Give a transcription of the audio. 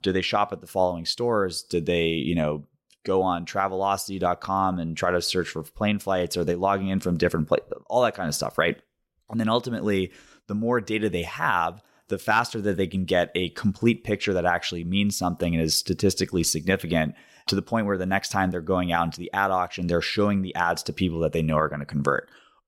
Do they shop at the following stores? Did they, you know, Go on travelocity.com and try to search for plane flights. Or are they logging in from different places? All that kind of stuff, right? And then ultimately, the more data they have, the faster that they can get a complete picture that actually means something and is statistically significant to the point where the next time they're going out into the ad auction, they're showing the ads to people that they know are going to convert.